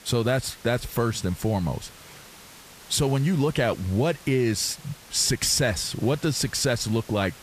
So that's that's first and foremost. So when you look at what is success? What does success look like